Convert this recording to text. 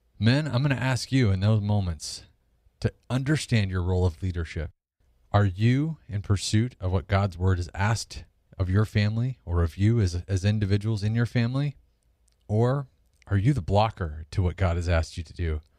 Men, I'm going to ask you in those moments to understand your role of leadership. Are you in pursuit of what God's word has asked of your family or of you as, as individuals in your family? Or are you the blocker to what God has asked you to do?